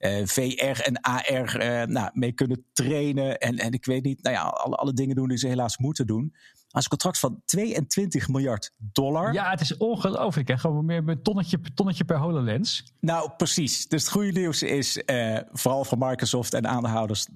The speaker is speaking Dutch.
VR en AR uh, nou, mee kunnen trainen. En, en ik weet niet, nou ja, alle, alle dingen doen die ze helaas moeten doen. Als contract van 22 miljard dollar. Ja, het is ongelooflijk. Ik gewoon meer een tonnetje per, tonnetje per HoloLens. Nou, precies. Dus het goede nieuws is, uh, vooral voor Microsoft en aandeelhouders,